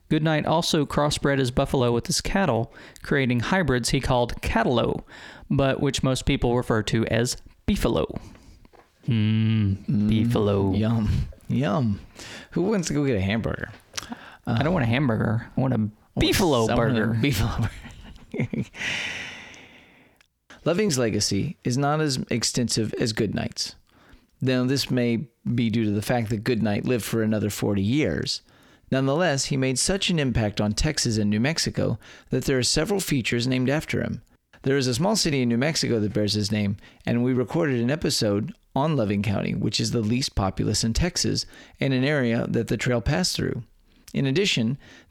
goodnight also crossbred his buffalo with his cattle creating hybrids he called cattle-o, but which most people refer to as beefalo. hmm beefalo mm, yum yum who wants to go get a hamburger. I don't want a hamburger. Uh, I want a I want beefalo burger. Beefalo. Burger. Loving's legacy is not as extensive as Goodnight's. Now, this may be due to the fact that Goodnight lived for another 40 years. Nonetheless, he made such an impact on Texas and New Mexico that there are several features named after him. There is a small city in New Mexico that bears his name, and we recorded an episode on Loving County, which is the least populous in Texas and an area that the trail passed through. In addition,